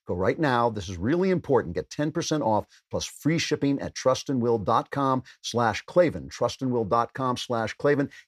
Go right now. This is really important. Get 10% off plus free shipping at trustandwill.com slash Claven. Trustandwill.com slash Claven.